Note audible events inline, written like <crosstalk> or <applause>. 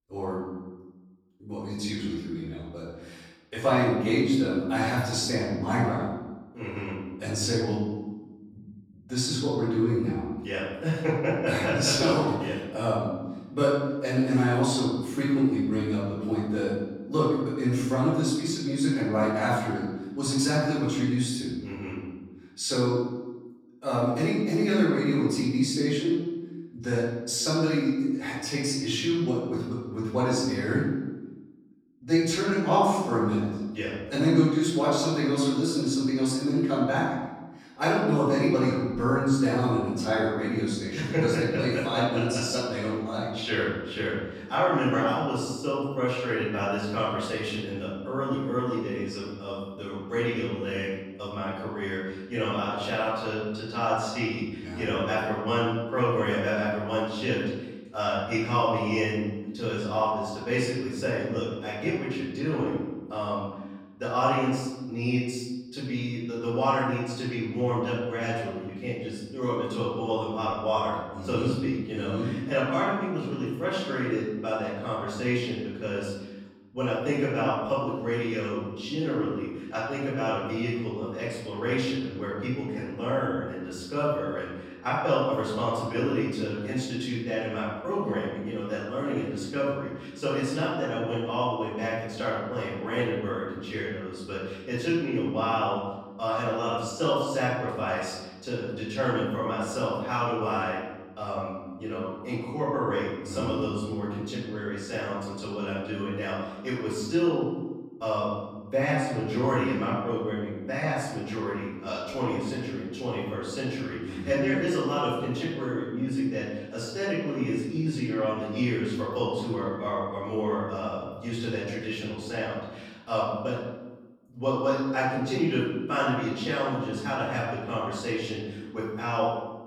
or well, it's usually through email, but if I engage them, I have to stand my ground mm-hmm. and say, well. This is what we're doing now, yeah, <laughs> <laughs> so, yeah, um but and and I also frequently bring up the point that, look, in front of this piece of music and right after it was exactly what you're used to. Mm-hmm. so um any any other radio and TV station that somebody ha- takes issue what, with with what is aired, they turn it off for a minute, yeah, and then go do watch something else or listen to something else, and then come back. I don't know of anybody who burns down an entire radio station because they play 5 <laughs> minutes of something they don't like. Sure, sure. I remember I was so frustrated by this conversation in the early early days of of the radio leg of my career. You know, uh shout out to to Todd Steed. Yeah. You know, after one program, after one shift, uh, he called me in to his office to basically say, "Look, I get what you're doing. Um, the audience needs to be, the, the water needs to be warmed up gradually. You can't just throw them into a boiling pot of water, mm-hmm. so to speak, you know? Mm-hmm. And a part of me was really frustrated by that conversation because. When I think about public radio generally, I think about a vehicle of exploration and where people can learn and discover. And I felt a responsibility to institute that in my programming, you know, that learning and discovery. So it's not that I went all the way back and started playing Brandenburg concertos, but it took me a while uh, and a lot of self sacrifice to determine for myself how do I. Um, you know, incorporate mm-hmm. some of those more contemporary sounds into what I'm doing now. It was still a vast majority in my programming, vast majority uh, 20th century and 21st century, mm-hmm. and there is a lot of contemporary music that aesthetically is easier on the ears for folks who are are, are more uh, used to that traditional sound. Um, but what what I continue to find to be a challenge is how to have the conversation without.